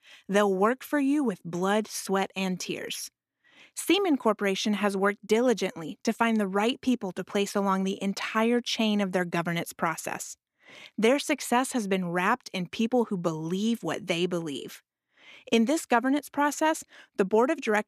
they'll work for you with blood, sweat, and tears. Siemens Corporation has worked diligently to find the right people to place along the entire chain of their governance process. Their success has been wrapped in people who believe what they believe. In this governance process, the board of